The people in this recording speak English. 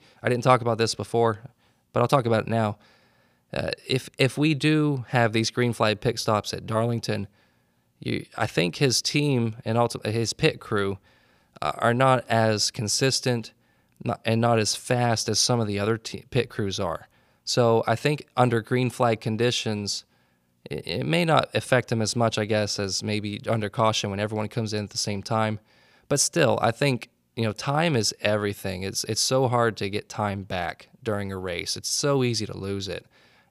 I didn't talk about this before, but I'll talk about it now. Uh, if, if we do have these green flag pick stops at Darlington, you, I think his team and ultimately his pit crew uh, are not as consistent and not as fast as some of the other t- pit crews are. So I think under green flag conditions, it, it may not affect him as much, I guess, as maybe under caution when everyone comes in at the same time. But still, I think you know time is everything. It's, it's so hard to get time back during a race. It's so easy to lose it.